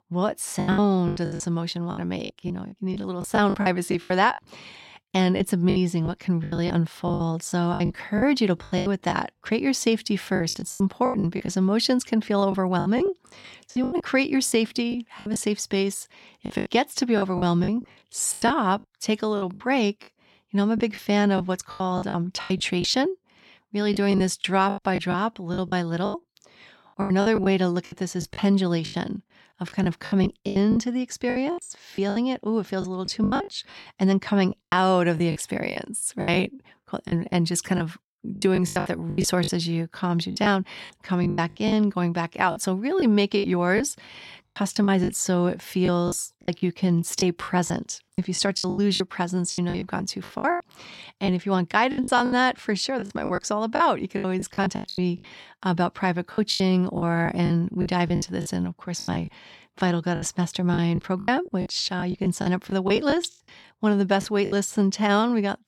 What sound does this emotion want to make? You know, you need a little sound privacy for that. And it's amazing what can really unfold. So I encourage you to play with that. Create your safety first. It's important because emotions can feel overwhelming. So you want to create your safety, have a safe space. If it gets to be overwhelming, stop, take a little break. You know, I'm a big fan of what's called um, titration. Really doing this drop by drop, little by little, or another way to look at this is pendulation of kind of coming into the experience, feeling it. Ooh, it feels a little too much, and then coming out of the experience, right? And and just kind of doing stuff that resources you, calms you down, coming back in, going back out. So really make it yours. Customize it so it feels like you can stay present. If you start to lose your presence, you know you've gone too far. And if you want guidance on that, for sure, that's my work's all about. You can always contact me about private coaching, or and we dive into this. And in, of course, my Vital Goddess Mastermind program, which uh, you can sign up for the waitlist. One of the best wait lists in town. We got